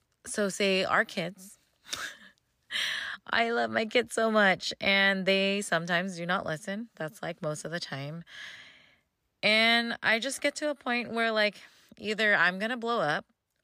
so, say our kids, I love my kids so much, and they sometimes do not listen. That's like most of the time. And I just get to a point where, like, either I'm going to blow up